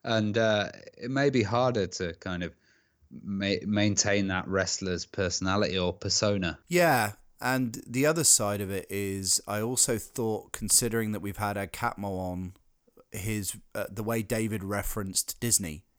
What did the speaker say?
and uh, it may be harder to kind of. Ma- maintain that wrestler's personality or persona. Yeah, and the other side of it is, I also thought considering that we've had a catmo on, his uh, the way David referenced Disney,